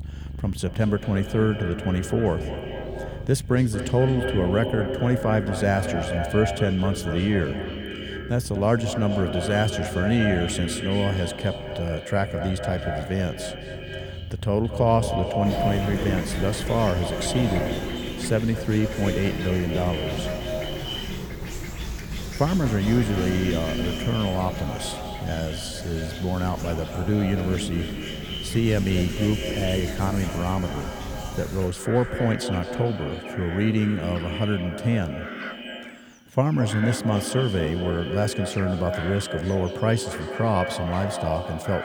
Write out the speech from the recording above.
from September 23rd to the 24th. This brings the total to a record 25 disasters in the first 10 months of the year. That's the largest number of disasters for any year since NOAA has kept uh, track of these types of events. The total cost of the 2023 events thus far has exceeded $73.8 billion. Farmers are usually uh, eternal optimists, as is borne out by the Purdue University CME Group Ag Economy Barometer that rose four points in October to a reading of 110. Farmers in this month's survey were less concerned about the risk of lower prices for crops and livestock and felt